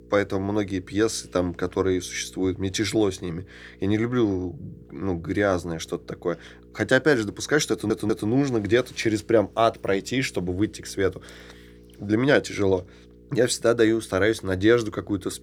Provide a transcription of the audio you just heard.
поэтому многие пьесы, там, которые существуют. Мне тяжело с ними. Я не люблю ну, грязное что-то такое. Хотя, опять же, допускаю, что это нужно где-то через прям ад пройти, чтобы выйти к свету. Для меня тяжело. Я всегда даю, стараюсь надежду какую-то в